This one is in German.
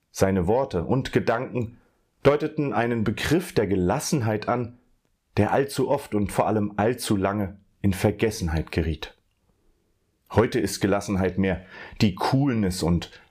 Seine Worte und Gedanken deuteten einen Begriff der Gelassenheit an, der allzu oft und vor allem allzu lange in Vergessenheit geriet. Heute ist Gelassenheit mehr die Coolness und